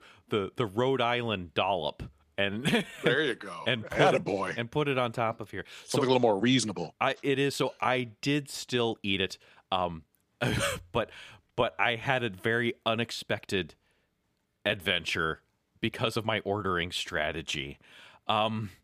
the, the Rhode Island dollop, and there you go. And put it, boy, and put it on top of here something so, a little more reasonable. I it is so I did still eat it. Um, but but i had a very unexpected adventure because of my ordering strategy um